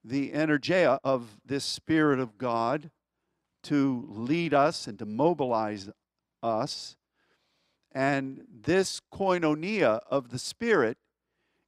the energia of this Spirit of God to lead us and to mobilize us and this koinonia of the spirit